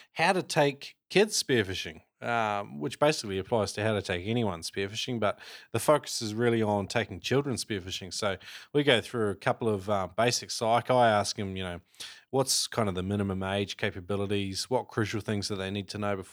how to take kids spearfishing, um, which basically applies to how to take anyone spearfishing, but the focus is really on taking children spearfishing. So we go through a couple of uh, basic psych. I ask him, you know. What's kind of the minimum age capabilities? What crucial things do they need to know